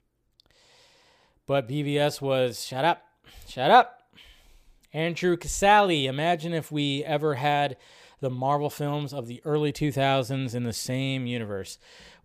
but BVS was shut up, shut up, Andrew Cassali. Imagine if we ever had the Marvel films of the early two thousands in the same universe.